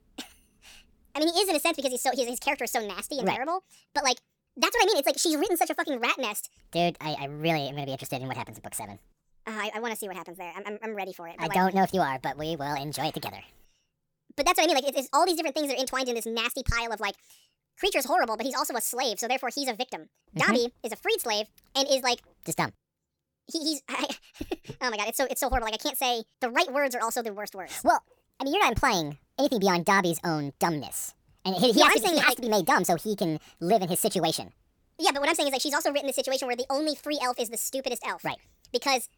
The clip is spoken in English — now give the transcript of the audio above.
I mean he is in a sense because he's so he's, his character is so nasty and right. terrible but like that's what I mean. it's like she's written such a fucking rat nest. dude, I, I really am going to be interested in what happens in book seven. Oh, I, I want to see what happens there'm I'm, I'm, I'm ready for it. But, I like, don't know if you are, but we will enjoy it together. but that's what I mean like it's, it's all these different things that are entwined in this nasty pile of like creatures horrible, but he's also a slave so therefore he's a victim. Dobby mm-hmm. is a freed slave, and is like just dumb. He he's I, I oh my god! It's so it's so horrible. Like I can't say the right words are also the worst words. Well, I mean, you're not implying anything beyond Dobby's own dumbness, and he he no, has, I'm to, saying be, he that, has like, to be made dumb so he can live in his situation. Yeah, but what I'm saying is like she's also written this situation where the only free elf is the stupidest elf, right? Because.